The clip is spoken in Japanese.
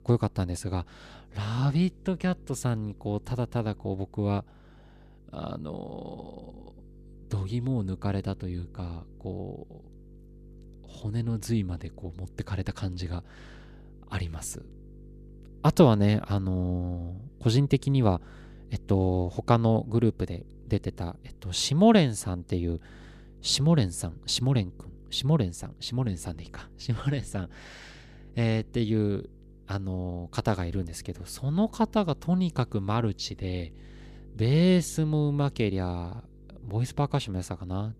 こよかったんですが、ラビットキャットさんにこうただただこう僕はあのー、度もを抜かれたというか、こう骨の髄までこう持ってかれた感じがあります。あとは、ねあのー、個人的には、えっと、他のグループで出てたシモレンさんっていう。しもれんさん、しもれんくんしもれんさん、しもれんさんでいいか、しもれんさん、えー、っていうあのー、方がいるんですけど、その方がとにかくマルチで、ベースもうまけりゃ、ボイスパーカッションもやさかな